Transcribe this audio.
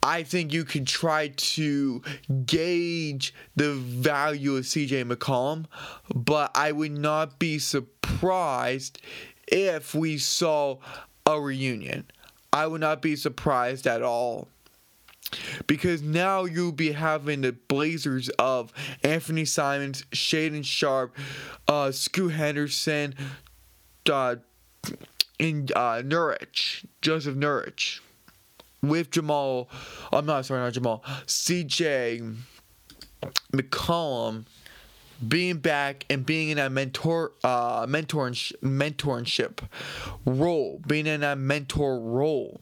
I think you could try to gauge the value of CJ McCollum. But I would not be surprised if we saw a reunion. I would not be surprised at all. Because now you'll be having the blazers of Anthony Simons, Shaden Sharp, uh, Scoo Henderson, and uh, uh, Norwich, Joseph Norwich, with Jamal, I'm not sorry, not Jamal, CJ McCollum, being back and being in a mentor, uh, mentor, uh, mentorship role, being in a mentor role.